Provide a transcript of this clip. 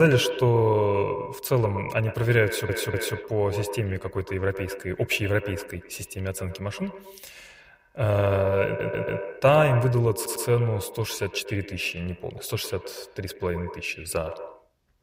что в целом они проверяют все по системе какой-то европейской, общеевропейской системе оценки машин. Uh, та им выдала цену 164 тысячи, не полно, 163 с половиной тысячи за